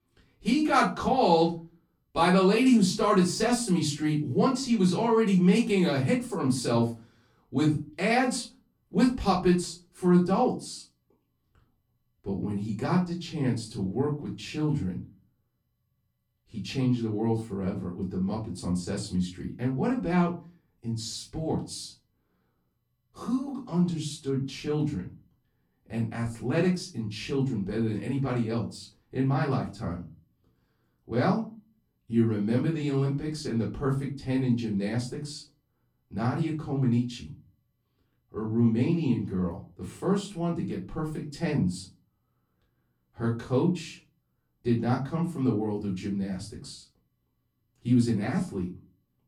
He got called by the lady who started Sesame Street once he was already making a hit for himself with. Ads with puppets for adults, but when he got the chance to work with children, he changed the world forever with the Muppets on Sesame Street. And what about in sports? Who understood children and athletics in children better than anybody else in my lifetime? Well, you remember the Olympics and the perfect ten in gymnastics? Nadia Comaneci. Or a Romanian girl the first one to get perfect 10s her coach did not come from the world of gymnastics he was an athlete